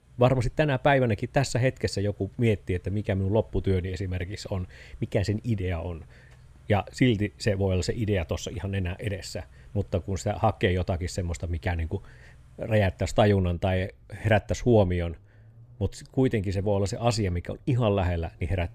varmasti tänä päivänäkin tässä hetkessä joku miettii, että mikä minun lopputyöni esimerkiksi on, mikä sen idea on. Ja silti se voi olla se idea tuossa ihan enää edessä. Mutta kun se hakee jotakin semmoista, mikä niin räjäyttäisi tajunnan tai herättäisi huomion, mutta kuitenkin se voi olla se asia, mikä on ihan lähellä, niin